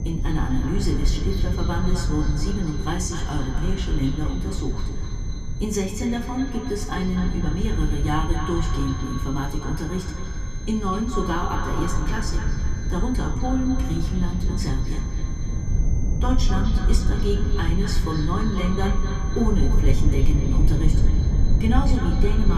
In einer Analyse des Stifterverbandes wurden 37 europäische Länder untersucht. In 16 davon gibt es einen über mehrere Jahre durchgehenden Informatikunterricht. In neun sogar ab der ersten Klasse. Darunter Polen, Griechenland und Serbien. Deutschland ist dagegen eines von neun Ländern ohne flächendeckenden Unterricht, genauso wie